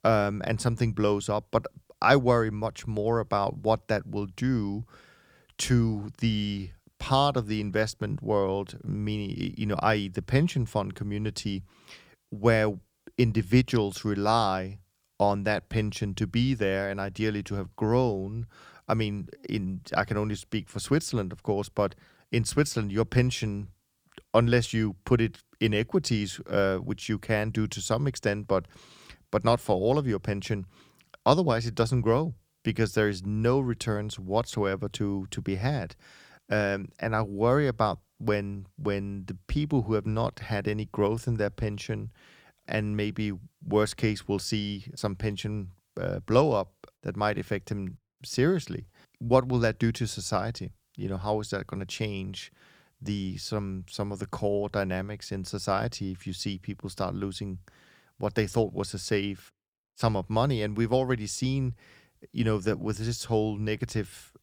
and something blows up. But I worry much more about what that will do to the part of the investment world, meaning, you know, i.e., the pension fund community, where individuals rely. On that pension to be there and ideally to have grown. I mean, in I can only speak for Switzerland, of course, but in Switzerland, your pension, unless you put it in equities, uh, which you can do to some extent, but but not for all of your pension. Otherwise, it doesn't grow because there is no returns whatsoever to, to be had. Um, and I worry about when when the people who have not had any growth in their pension and maybe worst case we'll see some pension uh, blow up that might affect him seriously. what will that do to society? you know, how is that going to change the some, some of the core dynamics in society if you see people start losing what they thought was a safe sum of money? and we've already seen, you know, that with this whole negative